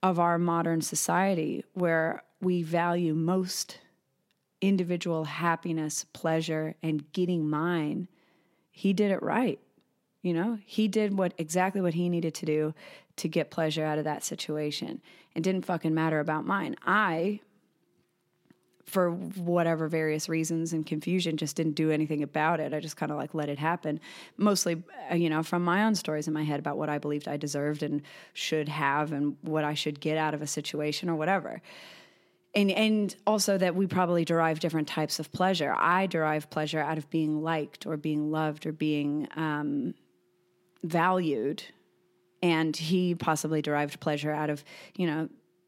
of our modern society where we value most individual happiness pleasure and getting mine he did it right you know he did what exactly what he needed to do to get pleasure out of that situation it didn't fucking matter about mine i for whatever various reasons and confusion, just didn't do anything about it. I just kind of like let it happen. Mostly, you know, from my own stories in my head about what I believed I deserved and should have and what I should get out of a situation or whatever. And, and also that we probably derive different types of pleasure. I derive pleasure out of being liked or being loved or being um, valued. And he possibly derived pleasure out of, you know,